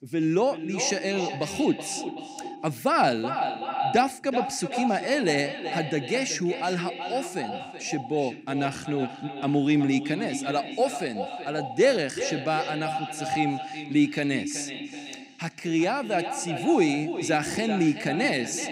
ולא להישאר בחוץ. אבל דווקא בפסוקים האלה הדגש הוא על האופן שבו אנחנו אמורים להיכנס, על האופן, על הדרך שבה אנחנו צריכים להיכנס. הקריאה והציווי זה אכן להיכנס,